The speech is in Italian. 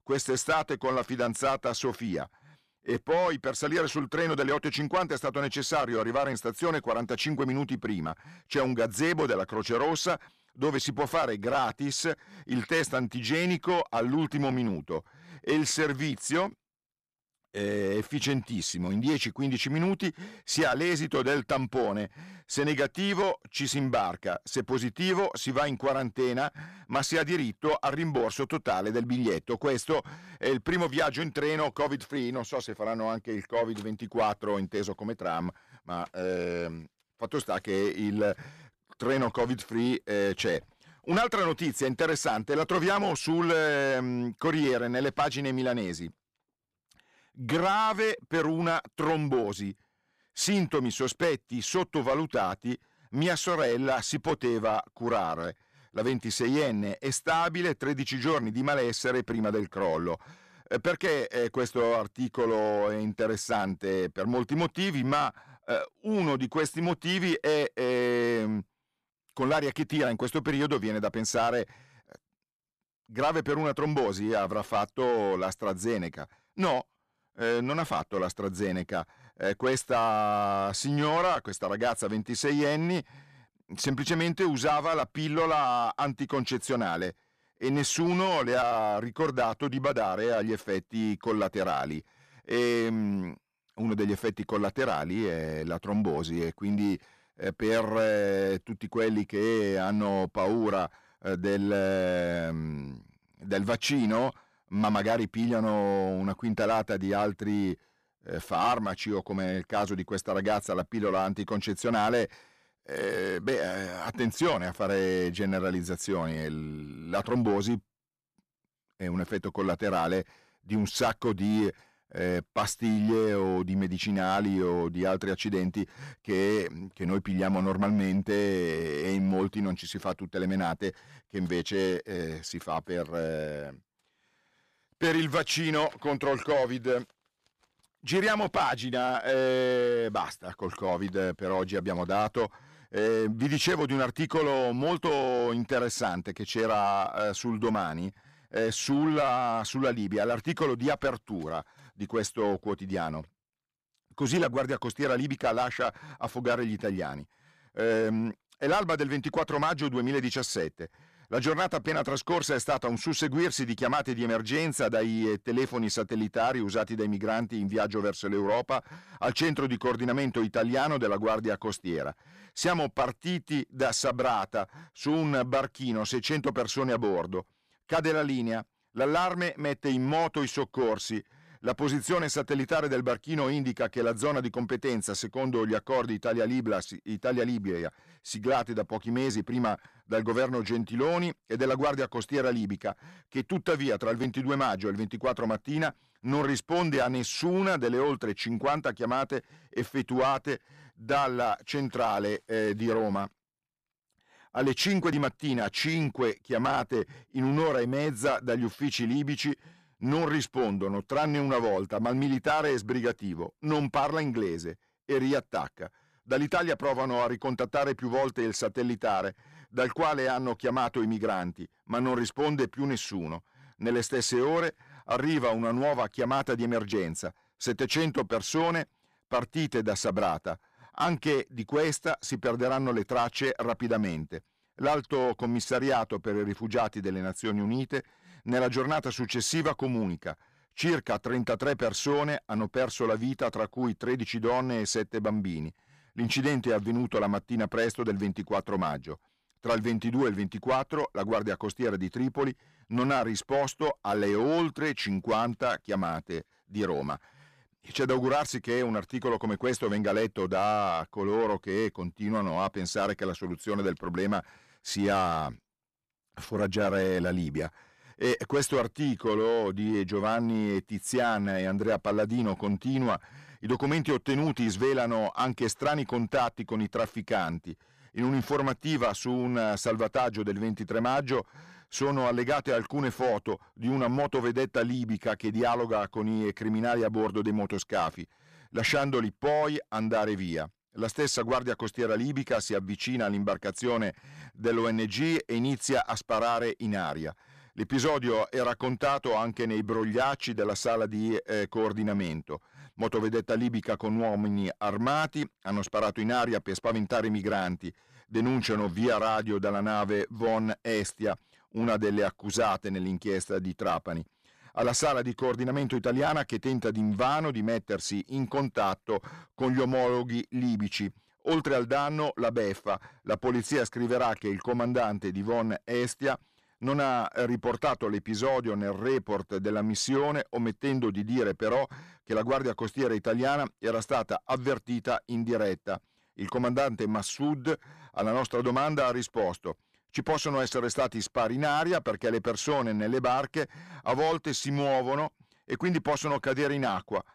quest'estate con la fidanzata Sofia. E poi per salire sul treno delle 8:50 è stato necessario arrivare in stazione 45 minuti prima. C'è un gazebo della Croce Rossa dove si può fare gratis il test antigenico all'ultimo minuto e il servizio è efficientissimo: in 10-15 minuti si ha l'esito del tampone, se negativo ci si imbarca, se positivo si va in quarantena, ma si ha diritto al rimborso totale del biglietto. Questo è il primo viaggio in treno COVID-free. Non so se faranno anche il COVID-24 inteso come tram, ma eh, fatto sta che il treno covid free eh, c'è. Un'altra notizia interessante la troviamo sul eh, Corriere nelle pagine milanesi. Grave per una trombosi. Sintomi sospetti, sottovalutati, mia sorella si poteva curare. La 26enne è stabile, 13 giorni di malessere prima del crollo. Eh, perché eh, questo articolo è interessante? Per molti motivi, ma eh, uno di questi motivi è... Eh, con l'aria che tira in questo periodo viene da pensare grave per una trombosi avrà fatto l'AstraZeneca. No, eh, non ha fatto l'AstraZeneca. Eh, questa signora, questa ragazza 26 anni semplicemente usava la pillola anticoncezionale e nessuno le ha ricordato di badare agli effetti collaterali e, um, uno degli effetti collaterali è la trombosi e quindi... Per tutti quelli che hanno paura del, del vaccino, ma magari pigliano una quintalata di altri farmaci o come nel caso di questa ragazza la pillola anticoncezionale, beh, attenzione a fare generalizzazioni. La trombosi è un effetto collaterale di un sacco di... Eh, pastiglie o di medicinali o di altri accidenti che, che noi pigliamo normalmente e in molti non ci si fa tutte le menate che invece eh, si fa per, eh, per il vaccino contro il Covid. Giriamo pagina, eh, basta col Covid, per oggi abbiamo dato. Eh, vi dicevo di un articolo molto interessante che c'era eh, sul domani eh, sulla, sulla Libia, l'articolo di apertura di questo quotidiano. Così la Guardia Costiera Libica lascia affogare gli italiani. Ehm, è l'alba del 24 maggio 2017. La giornata appena trascorsa è stata un susseguirsi di chiamate di emergenza dai telefoni satellitari usati dai migranti in viaggio verso l'Europa al centro di coordinamento italiano della Guardia Costiera. Siamo partiti da Sabrata su un barchino, 600 persone a bordo. Cade la linea, l'allarme mette in moto i soccorsi. La posizione satellitare del barchino indica che la zona di competenza, secondo gli accordi Italia-Libia, siglati da pochi mesi prima dal governo Gentiloni, e della Guardia Costiera Libica, che tuttavia tra il 22 maggio e il 24 mattina non risponde a nessuna delle oltre 50 chiamate effettuate dalla centrale eh, di Roma. Alle 5 di mattina, 5 chiamate in un'ora e mezza dagli uffici libici. Non rispondono, tranne una volta, ma il militare è sbrigativo, non parla inglese e riattacca. Dall'Italia provano a ricontattare più volte il satellitare, dal quale hanno chiamato i migranti, ma non risponde più nessuno. Nelle stesse ore arriva una nuova chiamata di emergenza, 700 persone partite da Sabrata. Anche di questa si perderanno le tracce rapidamente. L'Alto Commissariato per i Rifugiati delle Nazioni Unite nella giornata successiva comunica, circa 33 persone hanno perso la vita, tra cui 13 donne e 7 bambini. L'incidente è avvenuto la mattina presto del 24 maggio. Tra il 22 e il 24 la Guardia Costiera di Tripoli non ha risposto alle oltre 50 chiamate di Roma. E c'è da augurarsi che un articolo come questo venga letto da coloro che continuano a pensare che la soluzione del problema sia foraggiare la Libia. E questo articolo di Giovanni Tizian e Andrea Palladino continua. I documenti ottenuti svelano anche strani contatti con i trafficanti. In un'informativa su un salvataggio del 23 maggio, sono allegate alcune foto di una motovedetta libica che dialoga con i criminali a bordo dei motoscafi, lasciandoli poi andare via. La stessa Guardia Costiera libica si avvicina all'imbarcazione dell'ONG e inizia a sparare in aria. L'episodio è raccontato anche nei brogliacci della sala di eh, coordinamento. Motovedetta libica con uomini armati hanno sparato in aria per spaventare i migranti, denunciano via radio dalla nave Von Estia, una delle accusate nell'inchiesta di Trapani. Alla sala di coordinamento italiana che tenta di invano di mettersi in contatto con gli omologhi libici. Oltre al danno, la beffa. La polizia scriverà che il comandante di Von Estia. Non ha riportato l'episodio nel report della missione, omettendo di dire però che la Guardia Costiera italiana era stata avvertita in diretta. Il comandante Massoud alla nostra domanda ha risposto, ci possono essere stati spari in aria perché le persone nelle barche a volte si muovono e quindi possono cadere in acqua,